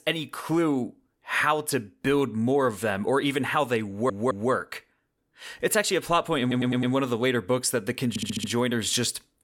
any clue how to build more of them or even how they work. It's actually a plot point in one of the later books that the conjoiners just